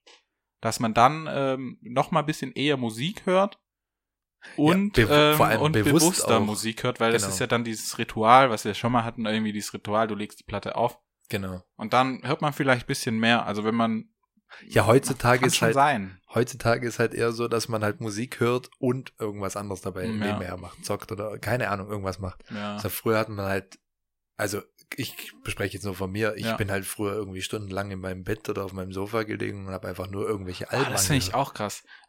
dass man dann ähm, noch mal ein bisschen eher Musik hört und ja, bew- ähm, vor allem und bewusst bewusster auch. Musik hört weil das genau. ist ja dann dieses Ritual was wir schon mal hatten irgendwie dieses Ritual du legst die Platte auf Genau. Und dann hört man vielleicht ein bisschen mehr. Also wenn man... Ja, heutzutage ist halt... Sein. Heutzutage ist halt eher so, dass man halt Musik hört und irgendwas anderes dabei. Ja. nebenher macht, zockt oder keine Ahnung, irgendwas macht. Ja. Also früher hatten man halt... Also ich bespreche jetzt nur von mir. Ich ja. bin halt früher irgendwie stundenlang in meinem Bett oder auf meinem Sofa gelegen und habe einfach nur irgendwelche Alben. Ah, das finde ich auch krass.